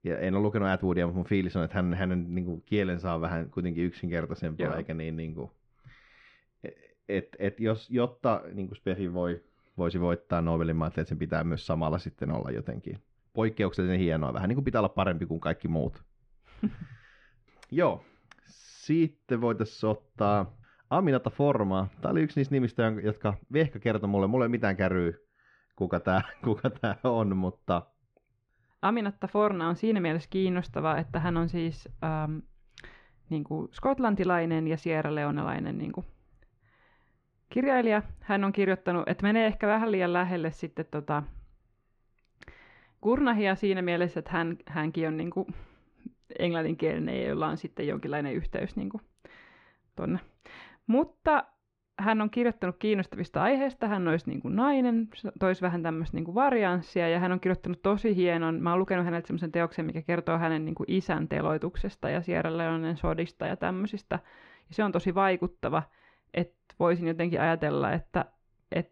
ja En ole lukenut Atwoodia, mutta mun fiilis on, että hänen niin kielen saa vähän kuitenkin yksinkertaisempaa, Joo. eikä niin, niin että et, et jos jotta niin kuin Spefi voi voisi voittaa Nobelin, mä että sen pitää myös samalla sitten olla jotenkin poikkeuksellisen hienoa. Vähän niin kuin pitää olla parempi kuin kaikki muut. Joo. Sitten voitaisiin ottaa Aminatta Forma. Tämä oli yksi niistä nimistä, jotka ehkä kertoi mulle. Mulle ei mitään käryy, kuka tämä, kuka tämä on, mutta... Aminatta Forna on siinä mielessä kiinnostava, että hän on siis ähm, niin kuin skotlantilainen ja sierra niin kuin kirjailija. Hän on kirjoittanut, että menee ehkä vähän liian lähelle sitten tota, Kurnahia siinä mielessä, että hän, hänkin on niin kuin Englanninkielinen, jolla on sitten jonkinlainen yhteys niin kuin, tuonne. Mutta hän on kirjoittanut kiinnostavista aiheista. Hän olisi niin kuin, nainen, toisi vähän tämmöistä niin kuin, varianssia. Ja hän on kirjoittanut tosi hienon, mä oon lukenut häneltä semmoisen teoksen, mikä kertoo hänen niin kuin, isän teloituksesta ja Sierra Leoneen sodista ja tämmöisistä. Ja se on tosi vaikuttava, että voisin jotenkin ajatella, että,